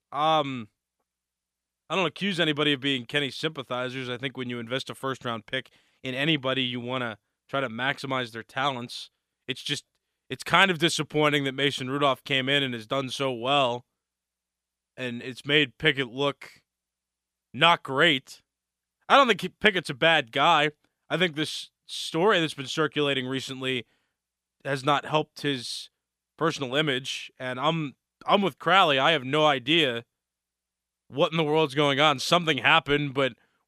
Um, I don't accuse anybody of being Kenny sympathizers. I think when you invest a first-round pick in anybody, you want to try to maximize their talents it's just it's kind of disappointing that Mason Rudolph came in and has done so well and it's made Pickett look not great. I don't think Pickett's a bad guy I think this story that's been circulating recently has not helped his personal image and I'm I'm with Crowley I have no idea what in the world's going on something happened but